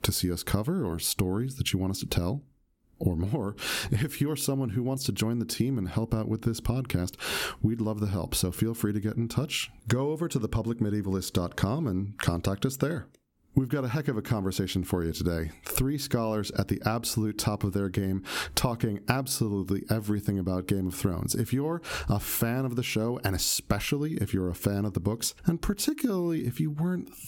to see us cover or stories that you want us to tell, or more, if you're someone who wants to join the team and help out with this podcast, we'd love the help, so feel free to get in touch. Go over to thepublicmedievalist.com and contact us there. We've got a heck of a conversation for you today. Three scholars at the absolute top of their game talking absolutely everything about Game of Thrones. If you're a fan of the show, and especially if you're a fan of the books, and particularly if you weren't